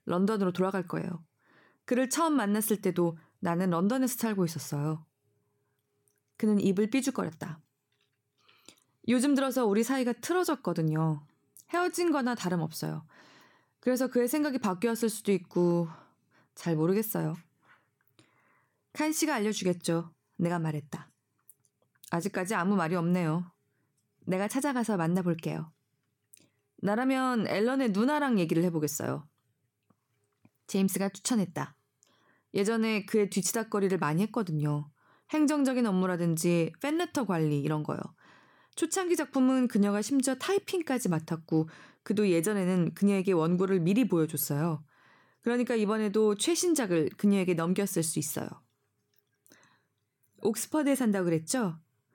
런던으로 돌아갈 거예요. 그를 처음 만났을 때도 나는 런던에서 살고 있었어요. 그는 입을 삐죽거렸다. 요즘 들어서 우리 사이가 틀어졌거든요. 헤어진 거나 다름없어요. 그래서 그의 생각이 바뀌었을 수도 있고 잘 모르겠어요. 칸 씨가 알려주겠죠. 내가 말했다. 아직까지 아무 말이 없네요. 내가 찾아가서 만나볼게요. 나라면 앨런의 누나랑 얘기를 해보겠어요. 제임스가 추천했다. 예전에 그의 뒤치다 거리를 많이 했거든요. 행정적인 업무라든지 팬레터 관리 이런 거요. 초창기 작품은 그녀가 심지어 타이핑까지 맡았고, 그도 예전에는 그녀에게 원고를 미리 보여줬어요. 그러니까 이번에도 최신작을 그녀에게 넘겼을 수 있어요. 옥스퍼드에 산다고 그랬죠?